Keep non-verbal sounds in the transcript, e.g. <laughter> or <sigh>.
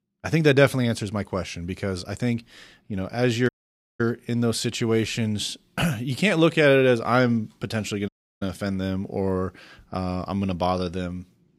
i think that definitely answers my question because i think, you know, as you're in those situations, <clears throat> you can't look at it as i'm potentially going to offend them or uh, i'm going to bother them.